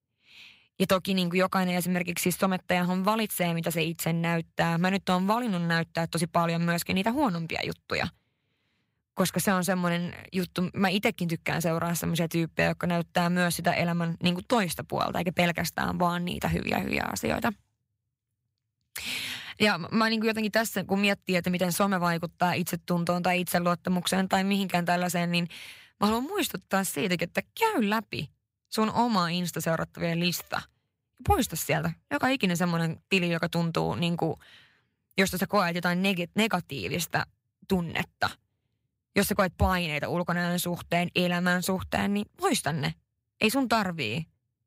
Ja toki niin kuin jokainen esimerkiksi somettajahan valitsee, mitä se itse näyttää. Mä nyt oon valinnut näyttää tosi paljon myöskin niitä huonompia juttuja koska se on semmoinen juttu, mä itsekin tykkään seuraa semmoisia tyyppejä, jotka näyttää myös sitä elämän niin kuin toista puolta, eikä pelkästään vaan niitä hyviä, hyviä asioita. Ja mä niin kuin jotenkin tässä, kun miettii, että miten some vaikuttaa itsetuntoon tai itseluottamukseen tai mihinkään tällaiseen, niin mä haluan muistuttaa siitä, että käy läpi sun oma Insta-seurattavien lista. Poista sieltä. Joka ikinen semmoinen tili, joka tuntuu niin kuin, josta sä koet jotain negatiivista tunnetta. Jos sä koet paineita ulkonäön suhteen, elämän suhteen, niin poista ne. Ei sun tarvii